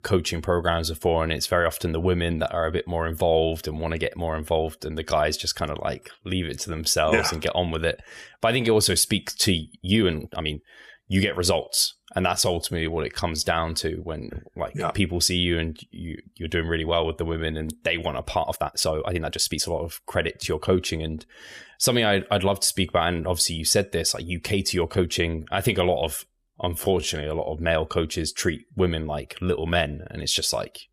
coaching programs before and it's very often the women that are a bit more involved and want to get more involved and the guys just kind of like leave it to themselves yeah. and get on with it. But I think it also speaks to you and I mean you get results and that's ultimately what it comes down to when like yeah. people see you and you, you're doing really well with the women and they want a part of that. So I think that just speaks a lot of credit to your coaching and something I'd, I'd love to speak about and obviously you said this, like you cater your coaching. I think a lot of, unfortunately, a lot of male coaches treat women like little men and it's just like,